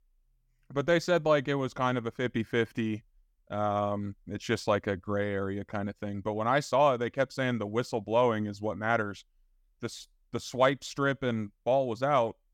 but they said like it was kind of a 50-50 um, it's just like a gray area kind of thing but when i saw it they kept saying the whistle blowing is what matters the the swipe strip and ball was out